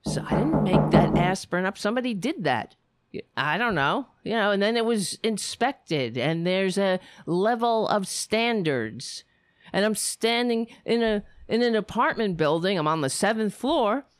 So I didn't make that aspirin up. Somebody did that. I don't know. You know, and then it was inspected, and there's a level of standards, and I'm standing in a in an apartment building, I'm on the seventh floor,